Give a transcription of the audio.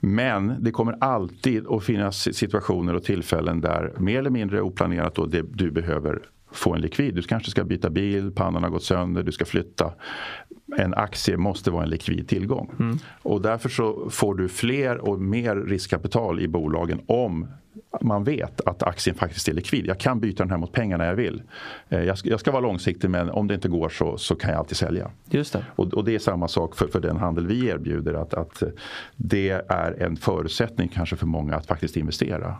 men det kommer alltid att finnas situationer och tillfällen där mer eller mindre oplanerat och du behöver få en likvid. Du kanske ska byta bil, pannan har gått sönder, du ska flytta. En aktie måste vara en likvid tillgång mm. och därför så får du fler och mer riskkapital i bolagen om man vet att aktien faktiskt är likvid. Jag kan byta den här mot pengarna jag vill. Jag ska vara långsiktig, men om det inte går så, så kan jag alltid sälja. Just det. Och, och det är samma sak för, för den handel vi erbjuder. Att, att Det är en förutsättning kanske för många att faktiskt investera.